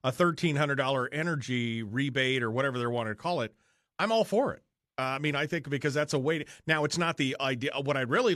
uh, a $1,300 energy rebate or whatever they want to call it, I'm all for it. Uh, I mean, I think because that's a way to, Now, it's not the idea. What I'd really